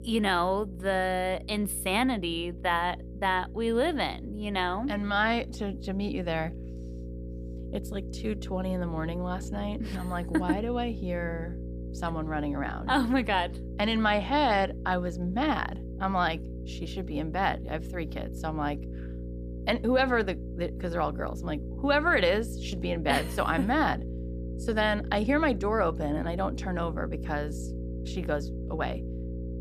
you know the insanity that that we live in you know and my to, to meet you there it's like 220 in the morning last night and I'm like why do I hear? someone running around. Oh my God. And in my head, I was mad. I'm like, she should be in bed. I have three kids. So I'm like, and whoever the, the cause they're all girls. I'm like, whoever it is should be in bed. so I'm mad. So then I hear my door open and I don't turn over because she goes away.